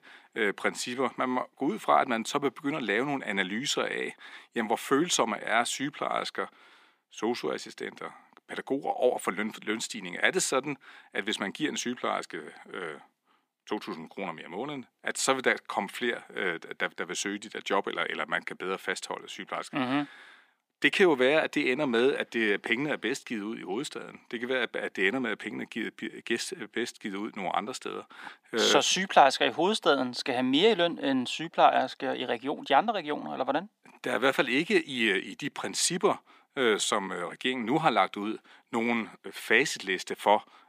øh, principper. Man må gå ud fra, at man så begynder at lave nogle analyser af, jamen, hvor følsomme er sygeplejersker, socioassistenter, pædagoger over for løn, lønstigninger. Er det sådan, at hvis man giver en sygeplejerske... Øh, 2.000 kroner mere om måneden, at så vil der komme flere, der vil søge dit de job, eller man kan bedre fastholde sygeplejersker. Mm-hmm. Det kan jo være, at det ender med, at pengene er bedst givet ud i hovedstaden. Det kan være, at det ender med, at pengene er bedst givet ud nogle andre steder. Så sygeplejersker i hovedstaden skal have mere i løn end sygeplejersker i regionen, de andre regioner, eller hvordan? Der er i hvert fald ikke i de principper, som regeringen nu har lagt ud, nogen facitliste for,